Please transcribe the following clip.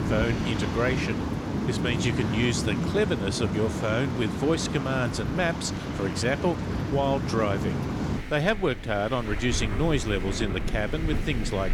integration. This means you can use the cleverness of your phone with voice commands and maps, for example, while driving. They have worked hard on reducing noise levels in the cabin with things